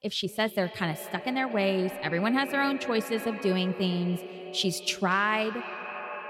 if she says they're kind of stuck in their ways everyone has their own choices of doing things she's tried